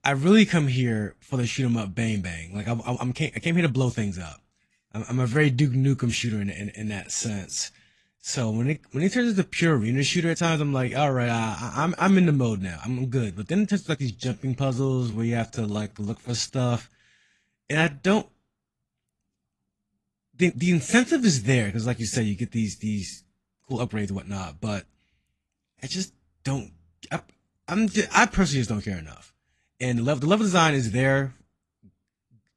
I really come here for the shoot 'em up bang bang. Like I'm I came here to blow things up. I'm, I'm a very Duke Nukem shooter in in, in that sense. So when it when it turns into pure arena shooter at times, I'm like, all right, I, I'm I'm in the mode now, I'm good. But then it turns to like these jumping puzzles where you have to like look for stuff, and I don't. the The incentive is there because, like you said, you get these these cool upgrades and whatnot. But I just don't. I, I'm just, I personally just don't care enough. And the level the level design is there,